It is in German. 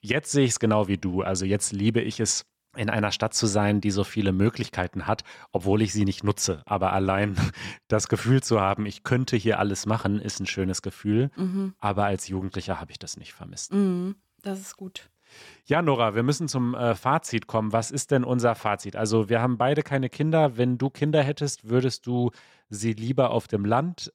jetzt sehe ich es genau wie du also jetzt liebe ich es, in einer Stadt zu sein, die so viele Möglichkeiten hat, obwohl ich sie nicht nutze. Aber allein das Gefühl zu haben, ich könnte hier alles machen, ist ein schönes Gefühl. Mhm. Aber als Jugendlicher habe ich das nicht vermisst. Mhm, das ist gut. Ja, Nora, wir müssen zum äh, Fazit kommen. Was ist denn unser Fazit? Also, wir haben beide keine Kinder. Wenn du Kinder hättest, würdest du sie lieber auf dem Land